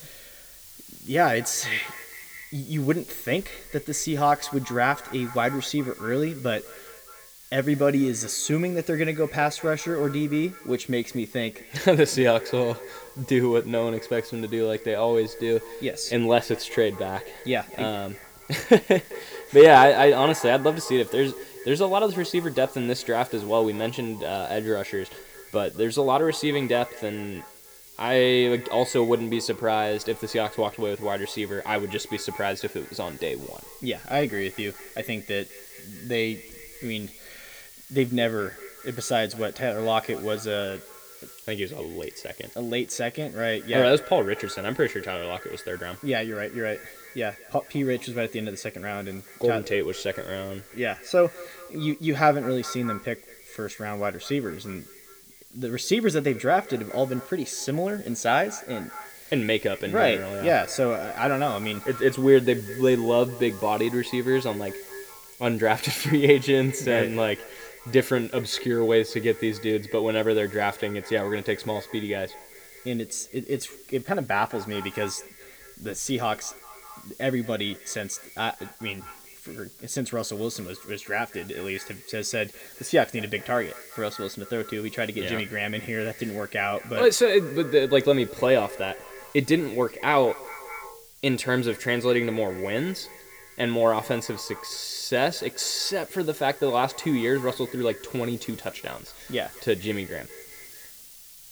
yeah, it's you wouldn't think that the Seahawks would draft a wide receiver early, but everybody is assuming that they're going to go past rusher or DB, which makes me think the Seahawks will do what no one expects them to do. Like they always do. Yes. Unless it's trade back. Yeah. Yeah. Um, but yeah, I, I honestly I'd love to see it. If there's there's a lot of receiver depth in this draft as well. We mentioned uh, edge rushers, but there's a lot of receiving depth, and I also wouldn't be surprised if the Seahawks walked away with wide receiver. I would just be surprised if it was on day one. Yeah, I agree with you. I think that they, I mean, they've never besides what Tyler Lockett was a. I think he was a late second. A late second, right? Yeah, right, that was Paul Richardson. I'm pretty sure Tyler Lockett was third round. Yeah, you're right. You're right. Yeah, P Rich was right at the end of the second round, and John Tate T- was second round. Yeah, so you you haven't really seen them pick first round wide receivers, and the receivers that they've drafted have all been pretty similar in size and and makeup and right general, yeah. yeah, so I don't know. I mean, it's, it's weird. They they love big bodied receivers on like. Undrafted free agents right. and like different obscure ways to get these dudes, but whenever they're drafting, it's yeah, we're gonna take small, speedy guys. And it's it, it's it kind of baffles me because the Seahawks, everybody since I mean, for, since Russell Wilson was, was drafted at least, have said the Seahawks need a big target for Russell Wilson to throw to. We tried to get yeah. Jimmy Graham in here, that didn't work out, but so it, but the, like, let me play off that it didn't work out in terms of translating to more wins. And more offensive success, except for the fact that the last two years Russell threw like 22 touchdowns. Yeah. To Jimmy Graham.